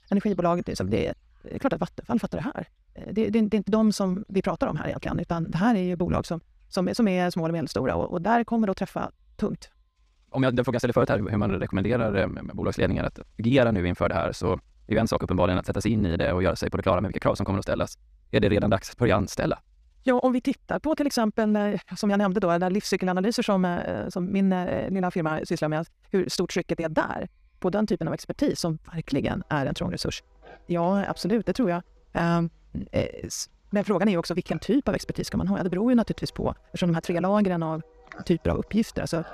energibolag. Det är klart att Vattenfall fattar det här. Det, det, det är inte de som vi pratar om här egentligen, utan det här är ju bolag som som, som är små eller medelstora och, och där kommer det att träffa tungt. Om jag, den frågan ställer ställde förut här, hur, hur man rekommenderar eh, bolagsledningen att agera nu inför det här så är ju en sak uppenbarligen att sätta sig in i det och göra sig på det klara med vilka krav som kommer att ställas. Är det redan dags att börja anställa? Ja, om vi tittar på till exempel, som jag nämnde, då, den där livscykelanalyser som, som min lilla firma sysslar med, hur stort trycket är där på den typen av expertis som verkligen är en trång resurs. Ja, absolut, det tror jag. Men frågan är ju också vilken typ av expertis ska man ha. Det beror ju naturligtvis på, eftersom de här tre lagren av typer av uppgifter, alltså